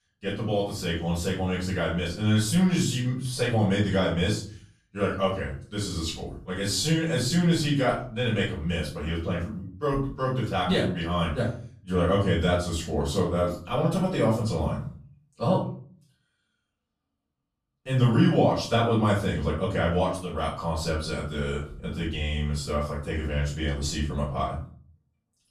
Get the ball to Saquon, Saquon makes the guy miss, and then as soon as you, Saquon made the guy miss, you're like, okay, this is a score. Like as soon, as soon as he got didn't make a miss, but he was playing for broke broke the tackle yeah. from behind. Yeah, you're like, okay, that's a score. So that was, I want to talk about the offensive line. Oh, in the rewatch, that was my thing. It was like, okay, I watched the route concepts at the at the game and stuff. Like take advantage of being able to see from up high.